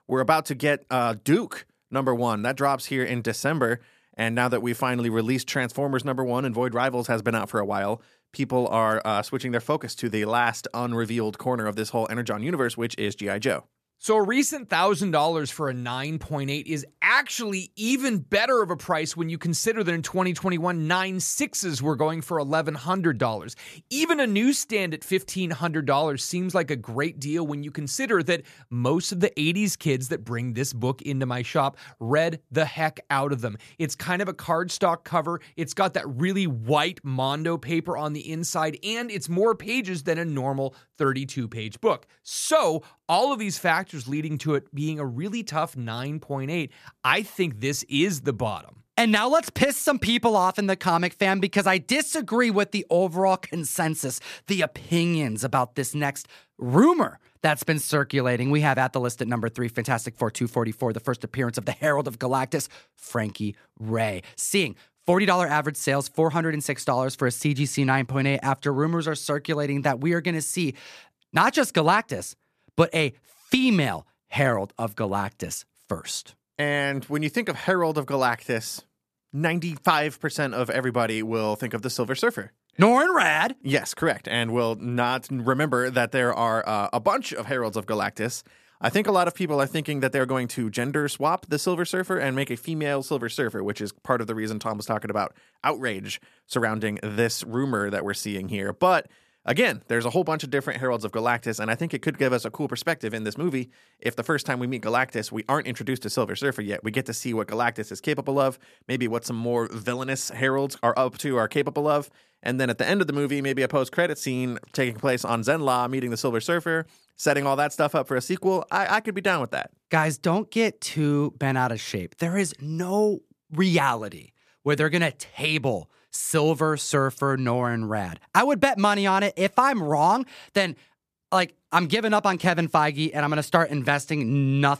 We're about to get uh, Duke number one. That drops here in December. And now that we finally released Transformers number one and Void Rivals has been out for a while, people are uh, switching their focus to the last unrevealed corner of this whole Energon universe, which is G.I. Joe. So, a recent $1,000 for a 9.8 is actually even better of a price when you consider that in 2021, 9.6s were going for $1,100. Even a newsstand at $1,500 seems like a great deal when you consider that most of the 80s kids that bring this book into my shop read the heck out of them. It's kind of a cardstock cover, it's got that really white Mondo paper on the inside, and it's more pages than a normal 32 page book. So, all of these factors leading to it being a really tough 9.8. I think this is the bottom. And now let's piss some people off in the comic fan because I disagree with the overall consensus. The opinions about this next rumor that's been circulating. We have at the list at number three, Fantastic Four 244, the first appearance of the Herald of Galactus, Frankie Ray. Seeing forty dollar average sales, four hundred and six dollars for a CGC 9.8. After rumors are circulating that we are going to see not just Galactus but a female herald of galactus first. And when you think of herald of galactus, 95% of everybody will think of the silver surfer. Norn Rad. Yes, correct. And will not remember that there are uh, a bunch of heralds of galactus. I think a lot of people are thinking that they're going to gender swap the silver surfer and make a female silver surfer, which is part of the reason Tom was talking about outrage surrounding this rumor that we're seeing here. But Again, there's a whole bunch of different heralds of Galactus, and I think it could give us a cool perspective in this movie. If the first time we meet Galactus, we aren't introduced to Silver Surfer yet. We get to see what Galactus is capable of, maybe what some more villainous heralds are up to or are capable of. And then at the end of the movie, maybe a post-credit scene taking place on Zenlaw meeting the Silver Surfer, setting all that stuff up for a sequel, I-, I could be down with that. Guys, don't get too bent out of shape. There is no reality where they're gonna table. Silver Surfer Norin Rad. I would bet money on it. If I'm wrong, then like I'm giving up on Kevin Feige and I'm going to start investing